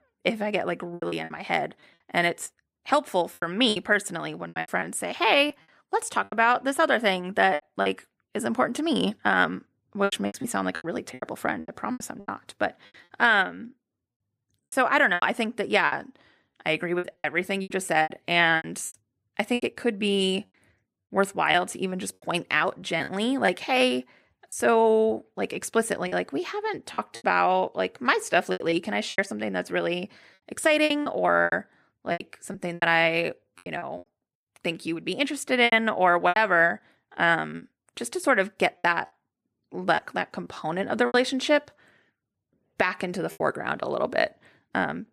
if I get like really in my head, and it's helpful for me personally when my friends say, "Hey, let's talk about this other thing that like is important to me," um, which makes me sound like a really terrible friend. I promise I'm not. But um, so I don't know. I think that yeah, I agree with everything you just said and. I think it could be worthwhile to even just point out gently like hey so like explicitly like we haven't talked about like my stuff lately can I share something that's really exciting or like something that I you know think you would be interested in or whatever um just to sort of get that that, that component of the relationship back into the foreground a little bit um